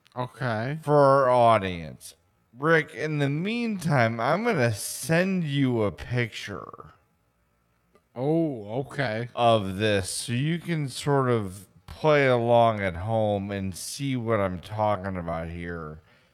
okay for our audience rick in the meantime i'm gonna send you a picture oh okay of this so you can sort of play along at home and see what i'm talking about here